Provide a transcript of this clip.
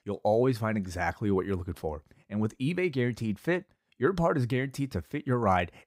you'll always find exactly what you're looking for. And with eBay Guaranteed Fit, your part is guaranteed to fit your ride